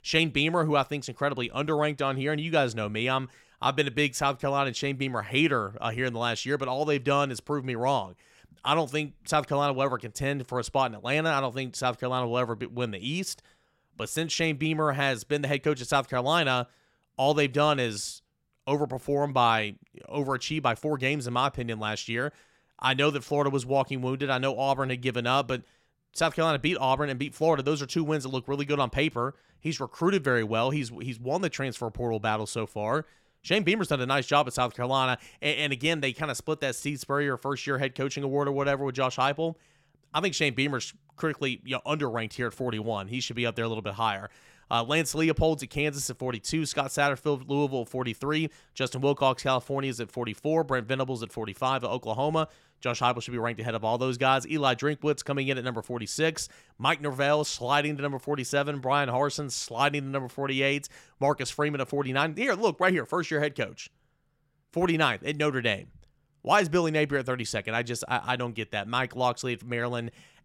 Shane Beamer, who I think is incredibly underranked on here, and you guys know me. I'm, I've am i been a big South Carolina and Shane Beamer hater uh, here in the last year, but all they've done is prove me wrong. I don't think South Carolina will ever contend for a spot in Atlanta. I don't think South Carolina will ever win the East. But since Shane Beamer has been the head coach of South Carolina, all they've done is. Overperformed by, overachieved by four games in my opinion last year. I know that Florida was walking wounded. I know Auburn had given up, but South Carolina beat Auburn and beat Florida. Those are two wins that look really good on paper. He's recruited very well. He's he's won the transfer portal battle so far. Shane Beamer's done a nice job at South Carolina, and, and again they kind of split that seed sprayer first year head coaching award or whatever with Josh Heupel. I think Shane Beamer's critically you know, underranked here at 41. He should be up there a little bit higher. Uh, Lance Leopold's at Kansas at 42. Scott Satterfield, Louisville at 43. Justin Wilcox, California is at 44. Brent Venable's at 45 at Oklahoma. Josh Heibel should be ranked ahead of all those guys. Eli Drinkwitz coming in at number forty six. Mike Norvell sliding to number forty seven. Brian Harson sliding to number forty eight. Marcus Freeman at forty nine. Here, look right here. First year head coach. 49th at Notre Dame. Why is Billy Napier at 32nd? I just I, I don't get that. Mike Locksley from Maryland